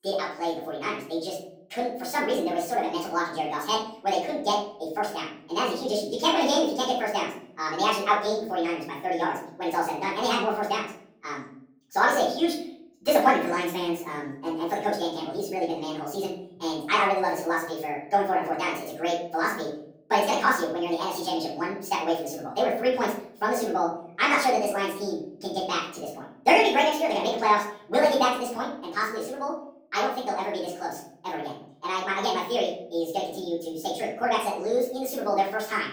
did outplay the 49ers. They just couldn't for some reason, there was sort of a mental block in Jared Goff's head where they couldn't get a first down. And that is a huge issue. You can't win a game if you can't get first downs. Um, and they actually outgained the 49ers by 30 yards when it's all said and done. And they had more first downs. Um, so, obviously, a huge disappointment for Lions fans um, and, and for the coach, Dan Campbell. He's really been the man the whole season. And I, I really love his philosophy for going forward on fourth down. It's, it's a great philosophy, but it's going to cost you when you're in the NFC Championship one step away from the Super Bowl. They were three points from the Super Bowl. I'm not sure that this Lions team can get back to this point. They're going to be great next year, they're going to make the playoffs. Will they get back to this point and possibly a Super Bowl? I don't think they'll ever be this close ever again. And I my again, my theory is going to continue to stay true. Quarterbacks that lose in the Super Bowl their first time